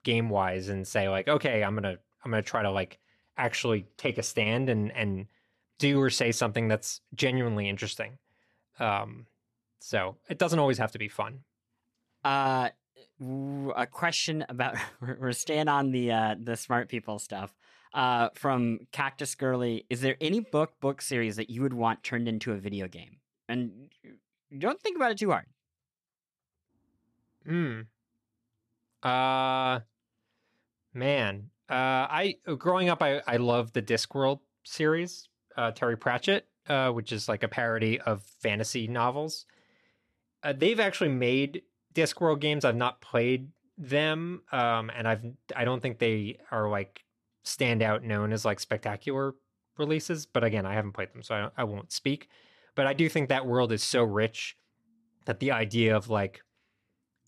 game wise and say like okay i'm gonna i'm gonna try to like actually take a stand and, and do or say something that's genuinely interesting um, so it doesn't always have to be fun uh, a question about we're staying on the uh, the smart people stuff uh, from cactus girly is there any book book series that you would want turned into a video game and don't think about it too hard hmm uh man uh I growing up I I love the Discworld series uh Terry Pratchett uh, which is like a parody of fantasy novels uh, they've actually made Discworld games I've not played them um and I've I don't think they are like standout known as like spectacular releases but again I haven't played them so I, don't, I won't speak. But I do think that world is so rich that the idea of like